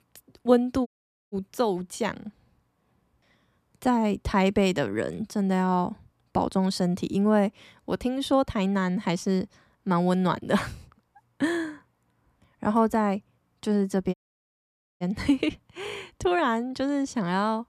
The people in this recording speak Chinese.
温度骤降。在台北的人真的要保重身体，因为我听说台南还是蛮温暖的。然后在就是这边突然就是想要